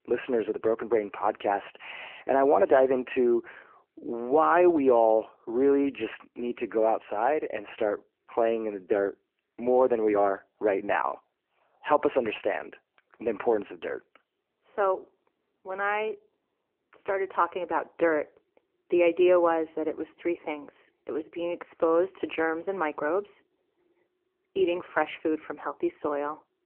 listeners of the Broken Brain Podcast. And I want to dive into why we all really just need to go outside and start playing in the dirt more than we are right now help us understand the importance of dirt so when i started talking about dirt the idea was that it was three things it was being exposed to germs and microbes eating fresh food from healthy soil